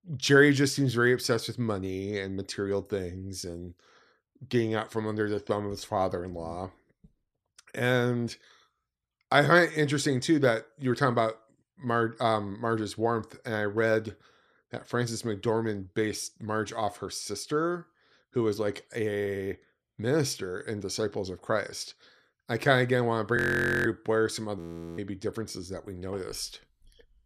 Jerry just seems very obsessed with money and material things, and getting out from under the thumb of his father-in-law. And I find it interesting too that you were talking about Marge, um, Marge's warmth, and I read that Francis McDormand based Marge off her sister, who was like a minister in Disciples of Christ. I kind of again want to bring group where some other maybe differences that we noticed